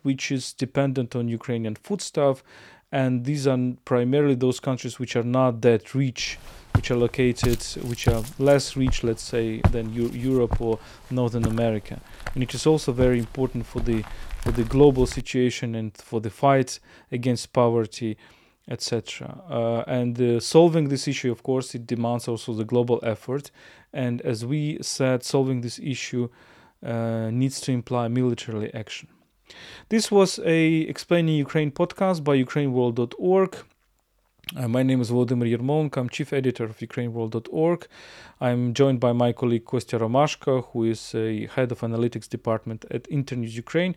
which is dependent on Ukrainian foodstuff, and these are primarily those countries which are not that rich which are located, which are less rich, let's say, than U- europe or northern america. and it is also very important for the, for the global situation and for the fight against poverty, etc. Uh, and uh, solving this issue, of course, it demands also the global effort. and as we said, solving this issue uh, needs to imply military action. this was a explaining ukraine podcast by ukraineworld.org. Uh, my name is Vladimir Yermonk. I'm chief editor of UkraineWorld.org. I'm joined by my colleague Kostya Romashko, who is a head of analytics department at Internews Ukraine.